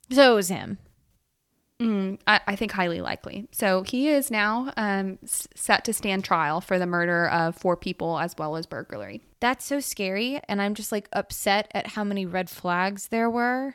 so it was him. I I think highly likely. So he is now um, set to stand trial for the murder of four people as well as burglary. That's so scary, and I'm just like upset at how many red flags there were.